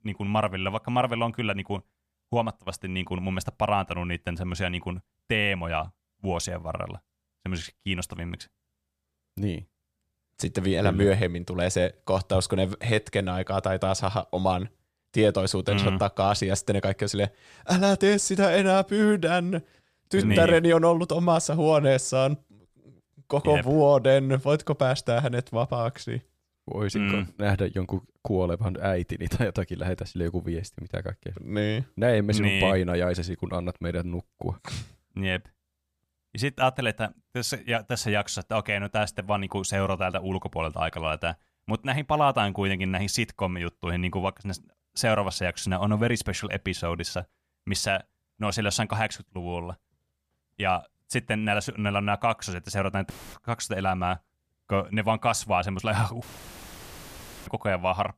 niin Marvelille, vaikka Marvel on kyllä niin kuin, huomattavasti niin kuin, mun mielestä parantanut niiden semmoisia niin teemoja vuosien varrella semmoisiksi kiinnostavimmiksi. Niin. Sitten vielä mm-hmm. myöhemmin tulee se kohtaus, kun ne hetken aikaa taitaa saada oman tietoisuutensa mm-hmm. takaisin ja sitten ne kaikki on silleen, älä tee sitä enää, pyydän, tyttäreni niin. on ollut omassa huoneessaan koko Jep. vuoden, voitko päästää hänet vapaaksi? Voisitko mm. nähdä jonkun kuolevan äitini tai jotakin, lähetä sille joku viesti, mitä kaikkea. Niin. Näin me sinun paina niin. painajaisesi, kun annat meidän nukkua. Jep. Ja sitten ajattelin, että tässä, ja tässä, jaksossa, että okei, no tämä sitten vaan niinku seuraa täältä ulkopuolelta aika lailla. Mutta näihin palataan kuitenkin näihin sitcom-juttuihin, niin kuin vaikka seuraavassa jaksossa on no very special episodissa, missä ne on siellä jossain 80-luvulla. Ja sitten näillä, näillä, on nämä kaksoset, että seurataan näiden kaksoset elämää, kun ne vaan kasvaa semmoisella ihan ne koko ajan vaan